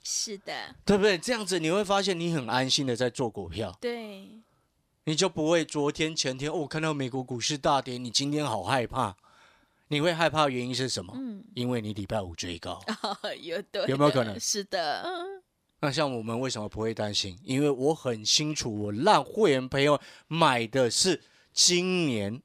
是的，对不对？这样子你会发现你很安心的在做股票。对，你就不会昨天、前天我、哦、看到美国股市大跌，你今天好害怕。你会害怕原因是什么、嗯？因为你礼拜五追高。哦、有有没有可能是的？嗯，那像我们为什么不会担心？因为我很清楚，我让会员朋友买的是今年